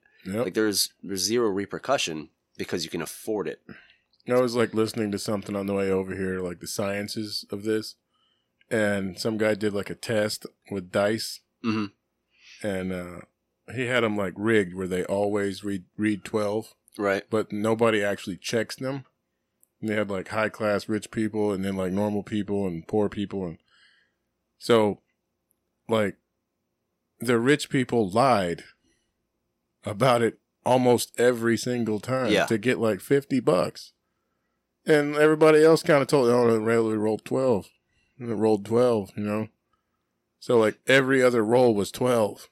Yeah. Like there's, there's zero repercussion because you can afford it. You know, I was like listening to something on the way over here, like the sciences of this. And some guy did like a test with dice. hmm. And uh, he had them like rigged where they always read, read 12. Right. But nobody actually checks them. And they had like high class rich people and then like normal people and poor people. And so, like, the rich people lied about it almost every single time yeah. to get like 50 bucks. And everybody else kind of told, Oh, it really rolled 12. And it rolled 12, you know? So, like, every other roll was 12